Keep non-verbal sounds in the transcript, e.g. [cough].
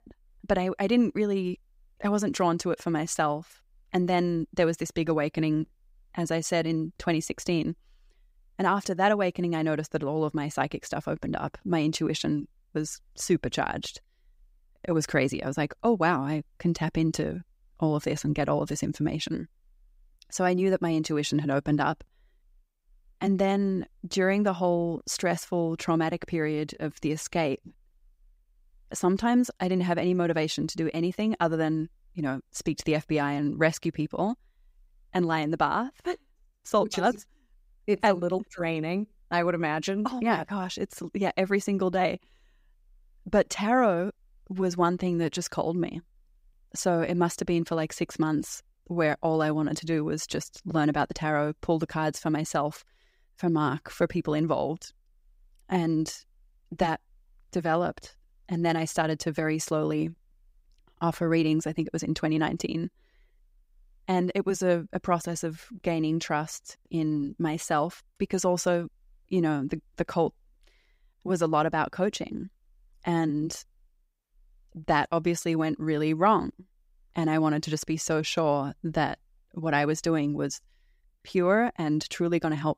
but I, I didn't really, I wasn't drawn to it for myself. And then there was this big awakening, as I said, in 2016. And after that awakening, I noticed that all of my psychic stuff opened up. My intuition was supercharged. It was crazy. I was like, oh, wow, I can tap into all of this and get all of this information. So I knew that my intuition had opened up. And then during the whole stressful, traumatic period of the escape, sometimes I didn't have any motivation to do anything other than, you know, speak to the FBI and rescue people and lie in the bath. [laughs] Salt Which was, It's a, a little draining, I would imagine. Oh yeah, my gosh. It's yeah, every single day. But tarot was one thing that just called me. So it must have been for like six months where all I wanted to do was just learn about the tarot, pull the cards for myself. For Mark, for people involved. And that developed. And then I started to very slowly offer readings. I think it was in 2019. And it was a, a process of gaining trust in myself because also, you know, the, the cult was a lot about coaching. And that obviously went really wrong. And I wanted to just be so sure that what I was doing was pure and truly going to help